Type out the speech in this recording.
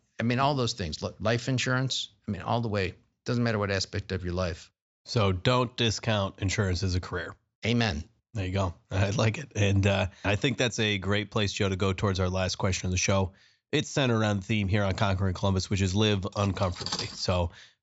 i mean all those things life insurance i mean all the way doesn't matter what aspect of your life. So don't discount insurance as a career. Amen. There you go. I like it. And uh, I think that's a great place, Joe, to go towards our last question of the show. It's centered around the theme here on Conquering Columbus, which is live uncomfortably. So